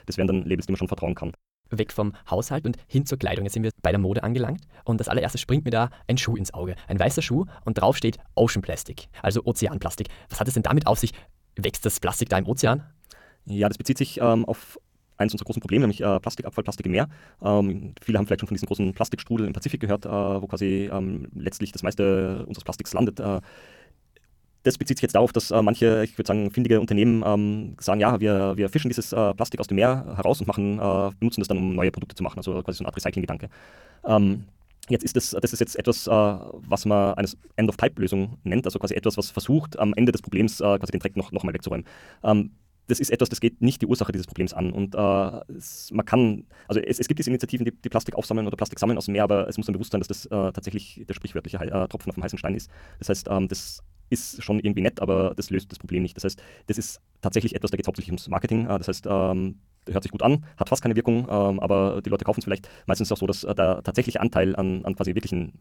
das wären dann Labels, die man schon vertrauen kann. Weg vom Haushalt und hin zur Kleidung. Jetzt sind wir bei der Mode angelangt und das allererste springt mir da ein Schuh ins Auge. Ein weißer Schuh und drauf steht Ocean Plastic, also Ozeanplastik. Was hat es denn damit auf sich? Wächst das Plastik da im Ozean? Ja, das bezieht sich ähm, auf eines unserer großen Probleme, nämlich äh, Plastikabfall, Plastik im Meer. Ähm, viele haben vielleicht schon von diesem großen Plastikstrudel im Pazifik gehört, äh, wo quasi ähm, letztlich das meiste unseres Plastiks landet. Äh, das bezieht sich jetzt darauf, dass äh, manche, ich würde sagen, findige Unternehmen ähm, sagen: Ja, wir, wir fischen dieses äh, Plastik aus dem Meer äh, heraus und machen, äh, benutzen das dann, um neue Produkte zu machen. Also quasi so eine Art Recycling-Gedanke. Ähm, jetzt ist das, das ist jetzt etwas, äh, was man eines. End-of-pipe-Lösung nennt, also quasi etwas, was versucht, am Ende des Problems äh, quasi den Dreck noch einmal noch wegzuräumen. Ähm, das ist etwas, das geht nicht die Ursache dieses Problems an. Und äh, es, man kann, also es, es gibt diese Initiativen, die, die Plastik aufsammeln oder Plastik sammeln aus dem Meer, aber es muss dann bewusst sein, dass das äh, tatsächlich der sprichwörtliche äh, Tropfen auf dem heißen Stein ist. Das heißt, äh, das ist schon irgendwie nett, aber das löst das Problem nicht. Das heißt, das ist tatsächlich etwas, da geht es hauptsächlich ums Marketing. Das heißt, hört sich gut an, hat fast keine Wirkung, aber die Leute kaufen es vielleicht. Meistens ist es auch so, dass der tatsächliche Anteil an, an quasi wirklichen